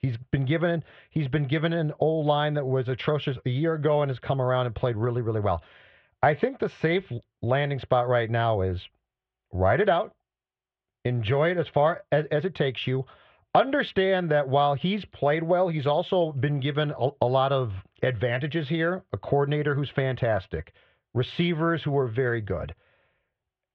He's been given he's been given an old line that was atrocious a year ago and has come around and played really really well. I think the safe landing spot right now is ride it out. Enjoy it as far as, as it takes you. Understand that while he's played well, he's also been given a, a lot of advantages here, a coordinator who's fantastic, receivers who are very good.